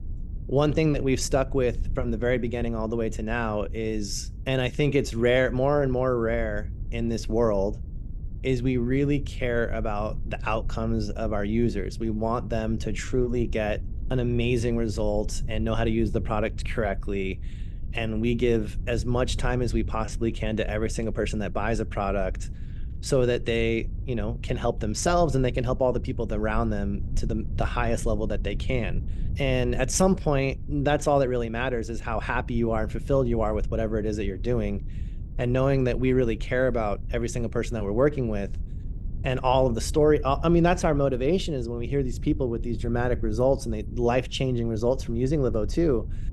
one thing that we've stuck with from the very beginning all the way to now is and I think it's rare more and more rare in this world is we really care about the outcomes of our users. We want them to truly get an amazing result and know how to use the product correctly and we give as much time as we possibly can to every single person that buys a product so that they you know can help themselves and they can help all the people around them to the, the highest level that they can and at some point that's all that really matters is how happy you are and fulfilled you are with whatever it is that you're doing and knowing that we really care about every single person that we're working with and all of the story—I mean, that's our motivation—is when we hear these people with these dramatic results and they life-changing results from using LiveO2.